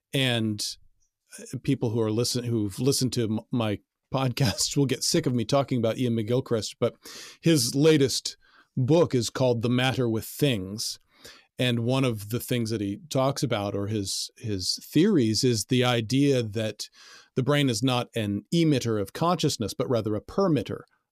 and people who are listen who've listened to my podcast will get sick of me talking about ian mcgilchrist but his latest book is called the matter with things and one of the things that he talks about or his his theories is the idea that the brain is not an emitter of consciousness but rather a permitter